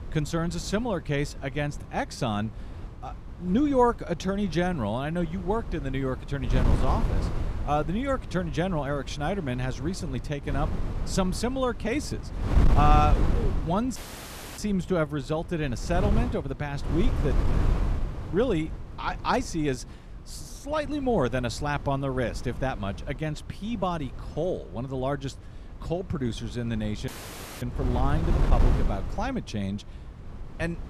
concerns a similar case against Exxon. New York Attorney General, and I know you worked in the New York Attorney General's office. Uh, the New York Attorney General, Eric Schneiderman, has recently taken up some similar cases. Uh, one seems to have resulted in a settlement over the past week that uh, really I, I see as slightly more than a slap on the wrist, if that much, against Peabody Coal, one of the largest coal producers in the nation, for lying to the public about climate change. And